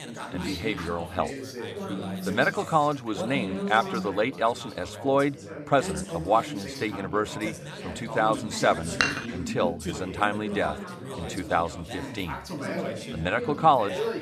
and Behavioral Health. The medical college was named after the late Elson S. Floyd, president of Washington State University, from 2007 until his untimely death in 2015 the medical college